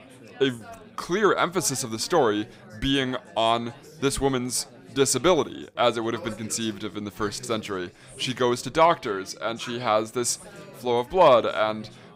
a clear emphasis of the story being on this woman's disability, as it would have been conceived of in the first century. She goes to doctors and she has this. Flow of blood, and